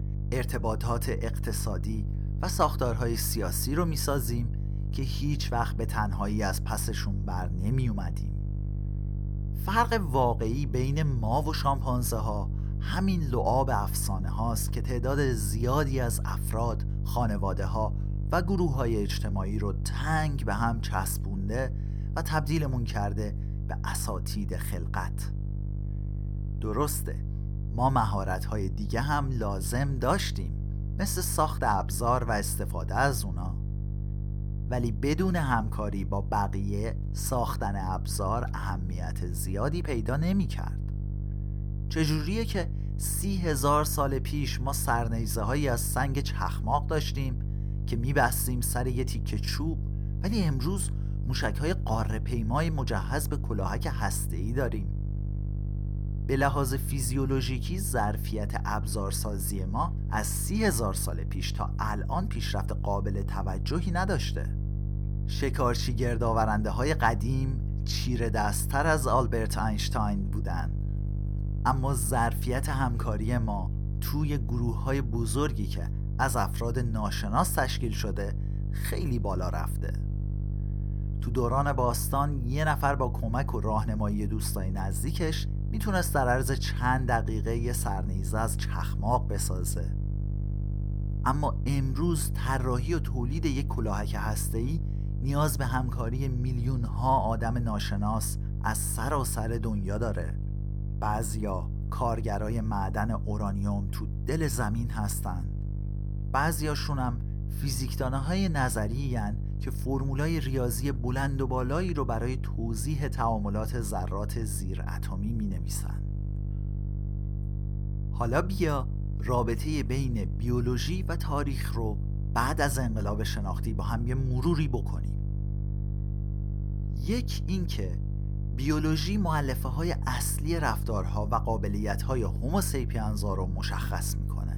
ارتباطات اقتصادی و ساختارهای سیاسی رو میسازیم که هیچ وقت به تنهایی از پسشون بر نمی فرق واقعی بین ما و شامپانزه ها همین لعاب افسانه هاست که تعداد زیادی از افراد خانواده ها و گروه های اجتماعی رو تنگ به هم چسبونده و تبدیلمون کرده به اساتید خلقت درسته ما مهارت های دیگه هم لازم داشتیم مثل ساخت ابزار و استفاده از اونا ولی بدون همکاری با بقیه ساختن ابزار اهمیت زیادی پیدا نمی کرد چجوریه که سی هزار سال پیش ما سرنیزه از سنگ چخماق داشتیم که میبستیم سر یه تیک چوب ولی امروز موشک های مجهز به کلاهک هسته ای داریم به لحاظ فیزیولوژیکی ظرفیت ابزارسازی ما از سی هزار سال پیش تا الان پیشرفت قابل توجهی نداشته شکارچی گردآورنده های قدیم چیره از آلبرت اینشتاین بودند اما ظرفیت همکاری ما توی گروه های بزرگی که از افراد ناشناس تشکیل شده خیلی بالا رفته تو دوران باستان یه نفر با کمک و راهنمایی دوستای نزدیکش میتونست در عرض چند دقیقه یه سرنیزه از چخماق بسازه اما امروز طراحی و تولید یک کلاهک هستهی نیاز به همکاری میلیونها آدم ناشناس از سراسر دنیا داره بعضیا کارگرای معدن اورانیوم تو دل زمین هستن بعضیاشون هم فیزیکدانه های هن که فرمولای ریاضی بلند و بالایی رو برای توضیح تعاملات ذرات زیر اتمی می نویسن. حالا بیا رابطه بین بیولوژی و تاریخ رو بعد از انقلاب شناختی با هم یه مروری بکنیم یک اینکه بیولوژی معلفه های اصلی رفتارها و قابلیت های هومو سی انزا رو مشخص میکنه.